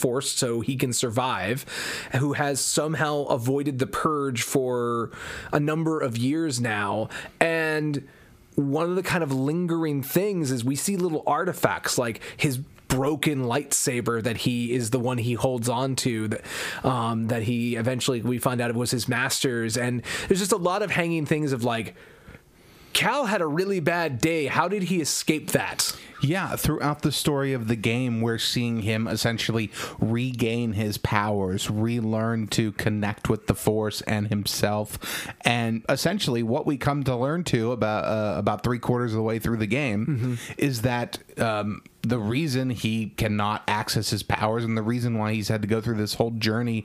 Force so he can survive, who has somehow avoided the Purge for a number of years now. And one of the kind of lingering things is we see little artifacts like his. Broken lightsaber that he is the one he holds on to that um, that he eventually we find out it was his master's and there's just a lot of hanging things of like Cal had a really bad day how did he escape that yeah throughout the story of the game we're seeing him essentially regain his powers relearn to connect with the force and himself and essentially what we come to learn to about uh, about three quarters of the way through the game mm-hmm. is that. um, the reason he cannot access his powers and the reason why he's had to go through this whole journey